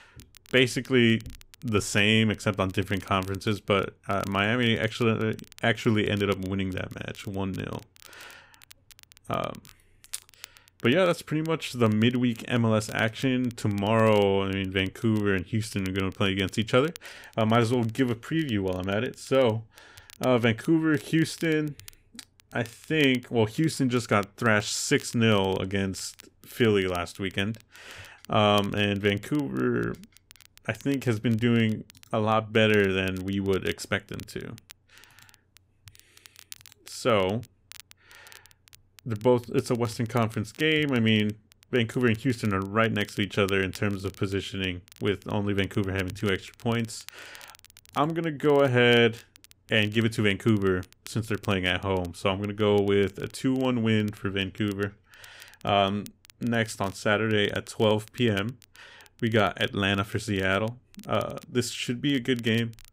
basically the same except on different conferences but uh, miami actually actually ended up winning that match 1-0 um, but yeah that's pretty much the midweek mls action tomorrow i mean vancouver and houston are going to play against each other i uh, might as well give a preview while i'm at it so uh, vancouver houston i think well houston just got thrashed 6-0 against philly last weekend um, and vancouver I think has been doing a lot better than we would expect them to. So they're both. It's a Western Conference game. I mean, Vancouver and Houston are right next to each other in terms of positioning, with only Vancouver having two extra points. I'm gonna go ahead and give it to Vancouver since they're playing at home. So I'm gonna go with a two-one win for Vancouver. Um, next on Saturday at 12 p.m. We got Atlanta for Seattle. Uh, this should be a good game.